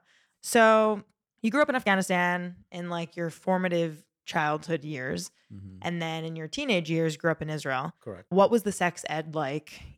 so you grew up in afghanistan in like your formative childhood years mm-hmm. and then in your teenage years grew up in israel correct what was the sex ed like